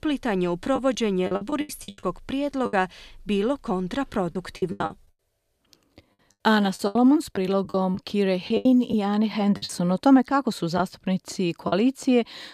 u provođenje laborističkog prijedloga bilo kontraproduktivno. Ana Solomon s prilogom Kire Hain i Anne Henderson o tome kako su zastupnici koalicije